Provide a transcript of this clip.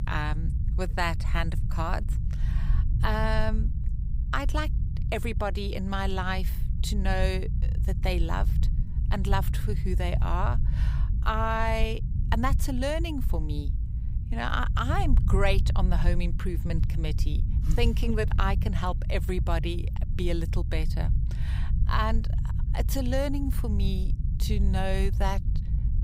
um, with that hand of cards um, i'd like everybody in my life to know that they loved and loved for who they are i and that 's a learning for me. You know, I'm great on the Home Improvement Committee, thinking that I can help everybody be a little better. And it's a learning for me to know that